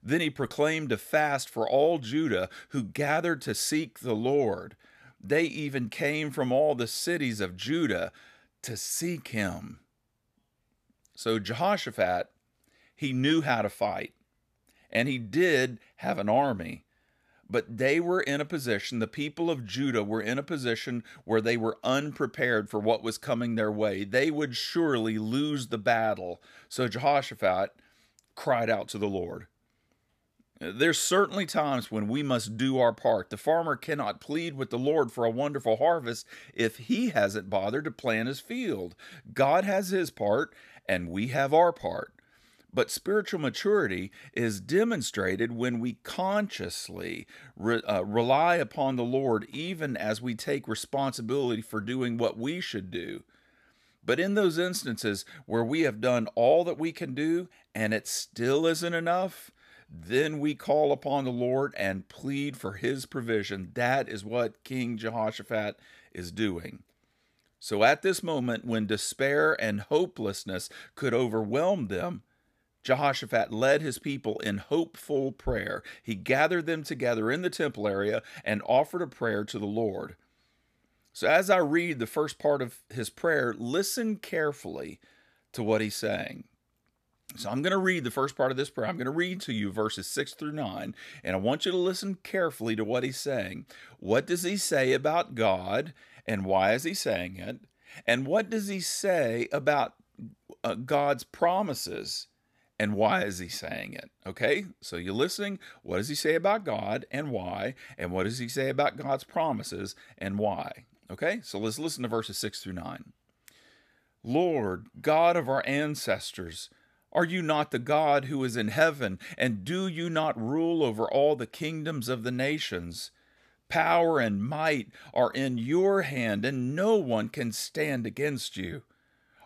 then he proclaimed a fast for all Judah who gathered to seek the Lord they even came from all the cities of Judah to seek him so Jehoshaphat he knew how to fight and he did have an army but they were in a position, the people of Judah were in a position where they were unprepared for what was coming their way. They would surely lose the battle. So Jehoshaphat cried out to the Lord. There's certainly times when we must do our part. The farmer cannot plead with the Lord for a wonderful harvest if he hasn't bothered to plant his field. God has his part, and we have our part. But spiritual maturity is demonstrated when we consciously re, uh, rely upon the Lord, even as we take responsibility for doing what we should do. But in those instances where we have done all that we can do and it still isn't enough, then we call upon the Lord and plead for His provision. That is what King Jehoshaphat is doing. So at this moment when despair and hopelessness could overwhelm them, Jehoshaphat led his people in hopeful prayer. He gathered them together in the temple area and offered a prayer to the Lord. So, as I read the first part of his prayer, listen carefully to what he's saying. So, I'm going to read the first part of this prayer. I'm going to read to you verses six through nine, and I want you to listen carefully to what he's saying. What does he say about God, and why is he saying it? And what does he say about God's promises? And why is he saying it? Okay, so you're listening. What does he say about God and why? And what does he say about God's promises and why? Okay, so let's listen to verses 6 through 9. Lord, God of our ancestors, are you not the God who is in heaven? And do you not rule over all the kingdoms of the nations? Power and might are in your hand, and no one can stand against you.